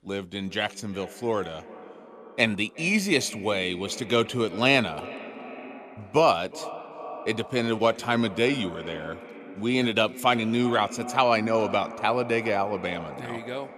lived in Jacksonville, Florida. And the easiest way was to go to Atlanta, but it depended what time of day you were there. We ended up finding new routes. That's how I know about Talladega, Alabama now. There you go.